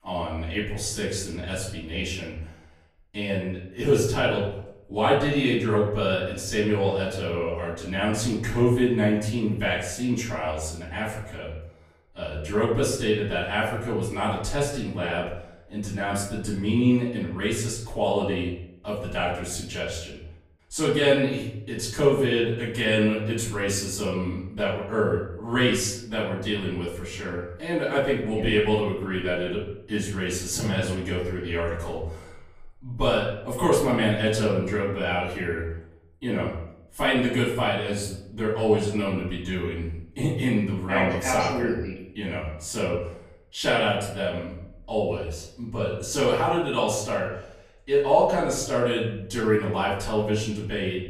on April 6th in SB Nation and it was titled Why Didier Drogba and Samuel Eto'o are denouncing COVID-19 vaccine trials in Africa. Uh, Drogba stated that Africa was not a testing lab and denounced the demeaning and racist quality of the doctor's suggestion. So, again, it's COVID. Again, it's racism that we're, or race that we're dealing with for sure. And I think we'll be able to agree that it is racism as we go through the article. But of course, my man Eto and Drogba out here, you know, fighting the good fight as they're always known to be doing in the realm of soccer. You know, so shout out to them always. But so, how did it all start? it all kind of started during a live television debate